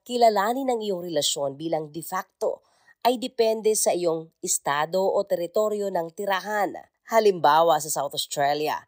kilalani ng iyong relasyon bilang de facto ay depende sa iyong estado o teritoryo ng tirahan. Halimbawa sa South Australia,